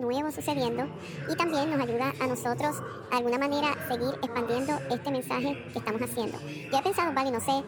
nuevo sucediendo y también nos ayuda a nosotros de alguna manera seguir expandiendo este mensaje que estamos haciendo. Yo he pensado, Vali, no sé